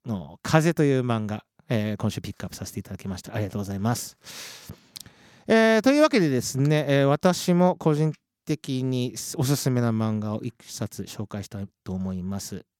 の「風という漫画え今週ピックアップさせていただきましたありがとうございますえというわけでですねえ私も個人的に的におすすめな漫画を一冊紹介したいと思います